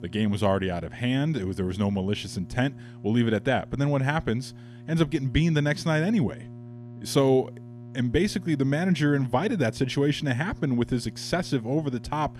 the game was already out of hand, it was there was no malicious intent, we'll leave it at that. But then what happens? Ends up getting bean the next night anyway. So and basically, the manager invited that situation to happen with his excessive, over-the-top